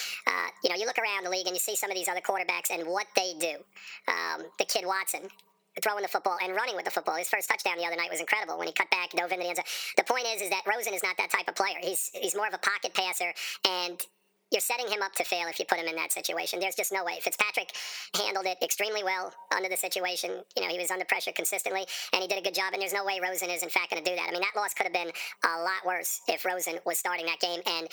Uh, you know, you look around the league and you see some of these other quarterbacks and what they do. Um, the kid Watson throwing the football and running with the football. His first touchdown the other night was incredible when he cut back, dove into the end zone. The point is, is that Rosen is not that type of player. He's he's more of a pocket passer, and you're setting him up to fail if you put him in that situation. There's just no way Fitzpatrick handled it extremely well under the situation. You know, he was under pressure consistently and he did a good job. And there's no way Rosen is in fact going to do that. I mean that loss could have been a lot worse if Rosen was starting that game. And